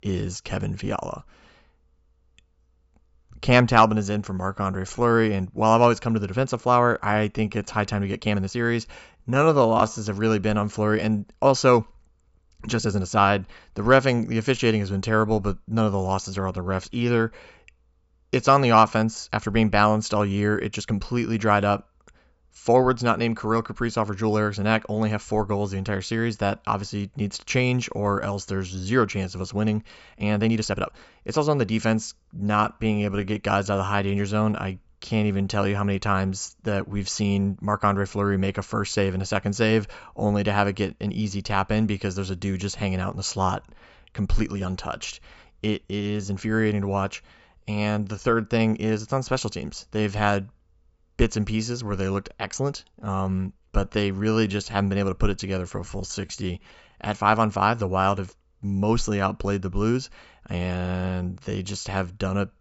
is Kevin Fiala. Cam Talbot is in for Marc-Andre Fleury. And while I've always come to the defensive Flower, I think it's high time to get Cam in the series. None of the losses have really been on Fleury, and also, just as an aside, the refing, the officiating has been terrible. But none of the losses are on the refs either. It's on the offense. After being balanced all year, it just completely dried up. Forwards not named Kirill Kaprizov or Jewel eriksson only have four goals the entire series. That obviously needs to change or else there's zero chance of us winning and they need to step it up. It's also on the defense not being able to get guys out of the high danger zone. I can't even tell you how many times that we've seen Marc-Andre Fleury make a first save and a second save only to have it get an easy tap in because there's a dude just hanging out in the slot completely untouched. It is infuriating to watch. And the third thing is it's on special teams. They've had bits and pieces where they looked excellent, um, but they really just haven't been able to put it together for a full 60. At five on five, the Wild have mostly outplayed the Blues, and they just have done a